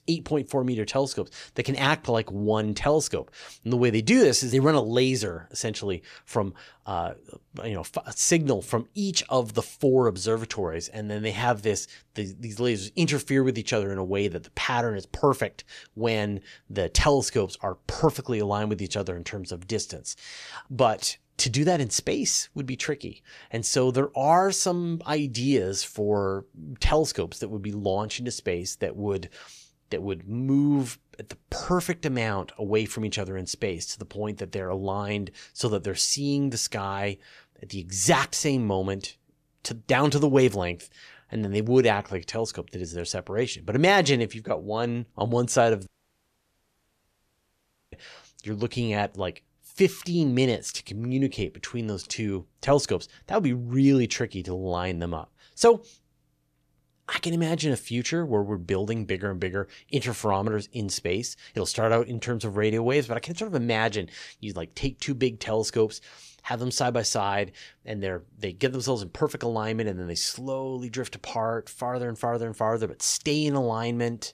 8.4 meter telescopes, that can act like one telescope. And the way they do this is they run a laser, essentially, from uh, you know a signal from each of the four observatories and then they have this these lasers interfere with each other in a way that the pattern is perfect when the telescopes are perfectly aligned with each other in terms of distance but to do that in space would be tricky and so there are some ideas for telescopes that would be launched into space that would that would move at the perfect amount away from each other in space to the point that they're aligned so that they're seeing the sky at the exact same moment to down to the wavelength, and then they would act like a telescope that is their separation. But imagine if you've got one on one side of side, you're looking at like 15 minutes to communicate between those two telescopes, that would be really tricky to line them up. So i can imagine a future where we're building bigger and bigger interferometers in space it'll start out in terms of radio waves but i can sort of imagine you'd like take two big telescopes have them side by side and they're they get themselves in perfect alignment and then they slowly drift apart farther and farther and farther but stay in alignment